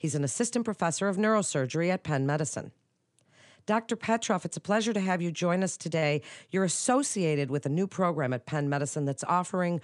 an assistant professor of neurosurgery at Penn Medicine. Dr. Petroff, it's a pleasure to have you join us today. You're associated with a new program at Penn Medicine that's offering